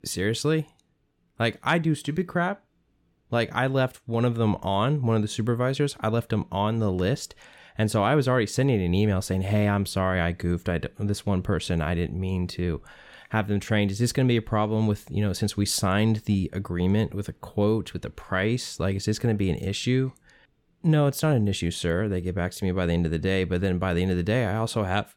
seriously? Like, I do stupid crap. Like, I left one of them on, one of the supervisors. I left them on the list. And so I was already sending an email saying, hey, I'm sorry. I goofed. I, this one person, I didn't mean to. Have them trained. Is this going to be a problem with, you know, since we signed the agreement with a quote with a price? Like, is this going to be an issue? No, it's not an issue, sir. They get back to me by the end of the day. But then by the end of the day, I also have,